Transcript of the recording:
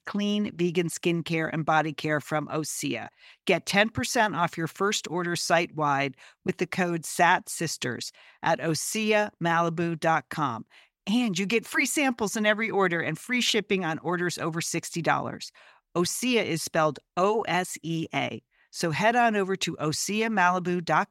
clean vegan skincare and body care from OSEA. Get 10% off your first order site-wide with the code Sisters at OSEAMalibu.com. And you get free samples in every order and free shipping on orders over $60. OSEA is spelled O S E A. So head on over to